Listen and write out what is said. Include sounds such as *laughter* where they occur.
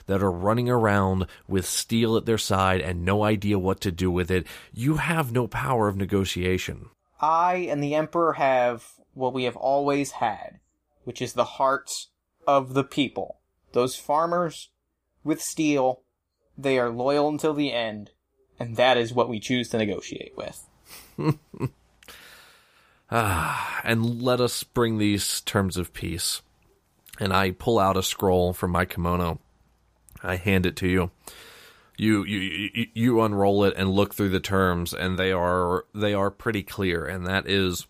that are running around with steel at their side and no idea what to do with it you have no power of negotiation i and the emperor have what we have always had which is the hearts of the people those farmers with steel they are loyal until the end and that is what we choose to negotiate with *laughs* ah, and let us bring these terms of peace. And I pull out a scroll from my kimono. I hand it to you. You you you unroll it and look through the terms and they are they are pretty clear and that is